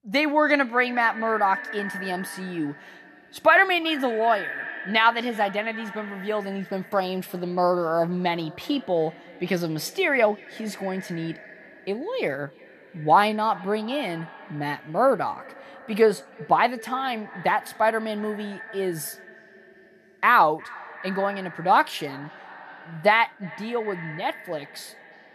they were going to bring Matt Murdock into the MCU, Spider Man needs a lawyer. Now that his identity has been revealed and he's been framed for the murder of many people because of Mysterio, he's going to need a lawyer. Why not bring in Matt Murdock? Because by the time that Spider Man movie is out and going into production, that deal with Netflix.